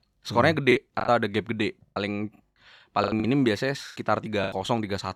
Skornya hmm. gede atau ada gap gede. Paling paling minim biasanya sekitar 3-0, 3-1. Hmm.